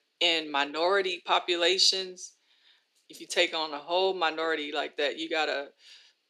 in minority populations. If you take on a whole minority like that, you gotta